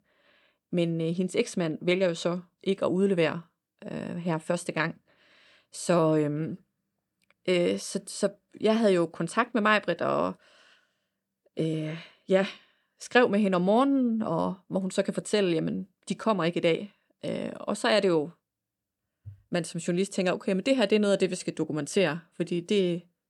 Men øh, hendes eksmand vælger jo så ikke at udlevere øh, her første gang. Så øh, så, så jeg havde jo kontakt med Maibred og øh, ja skrev med hende om morgenen, og hvor hun så kan fortælle, men de kommer ikke i dag. Og så er det jo man som journalist tænker okay, men det her det er noget af det, vi skal dokumentere, fordi det er